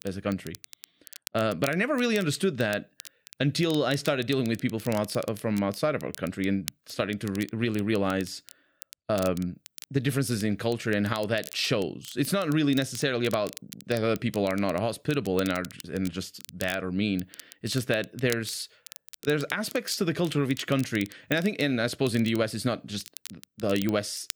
as a country. Uh, but I never really understood that until I started dealing with people from outside uh, from outside of our country and starting to re- really realize um, the differences in culture and how that shows it 's not really necessarily about that other people are not hospitable and are and just bad or mean it 's just that there's there's aspects to the culture of each country and i think and i suppose in the u s it's not just the u s